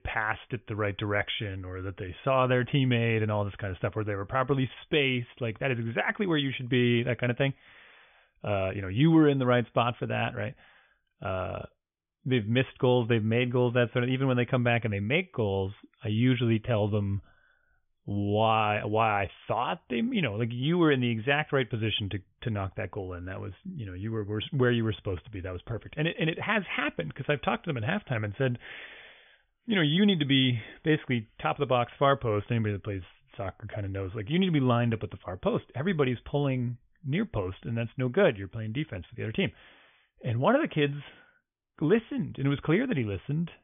passed it the right direction, or that they saw their teammate and all this kind of stuff, where they were properly spaced. Like that is exactly where you should be. That kind of thing. Uh, You know, you were in the right spot for that, right? Uh They've missed goals. They've made goals. That sort of even when they come back and they make goals, I usually tell them why why I thought they you know, like you were in the exact right position to to knock that goal in. That was, you know, you were, were where you were supposed to be. That was perfect. And it and it has happened because I've talked to them at halftime and said, you know, you need to be basically top of the box, far post. Anybody that plays soccer kind of knows. Like you need to be lined up with the far post. Everybody's pulling near post and that's no good. You're playing defense for the other team. And one of the kids listened and it was clear that he listened